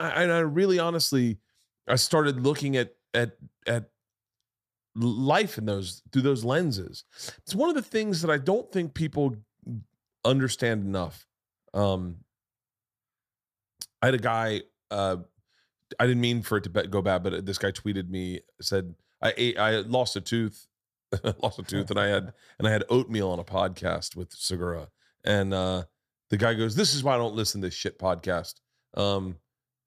And I, I really, honestly, I started looking at, at, at life in those, through those lenses. It's one of the things that I don't think people understand enough um i had a guy uh i didn't mean for it to be- go bad but this guy tweeted me said i ate i lost a tooth lost a tooth and i had and i had oatmeal on a podcast with segura and uh the guy goes this is why i don't listen to this shit podcast um